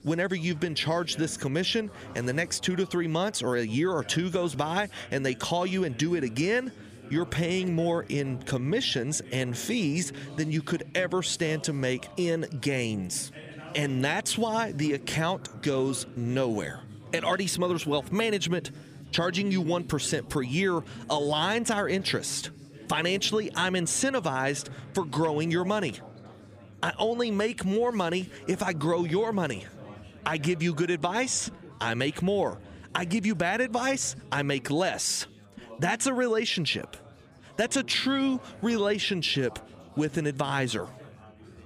Whenever you've been charged this commission and the next two to three months or a year or two goes by and they call you and do it again, you're paying more in commissions and fees than you could ever stand to make in gains. And that's why the account goes nowhere. At Artie Smothers Wealth Management, charging you 1% per year aligns our interest. Financially, I'm incentivized for growing your money. I only make more money if I grow your money. I give you good advice, I make more. I give you bad advice, I make less. That's a relationship. That's a true relationship with an advisor.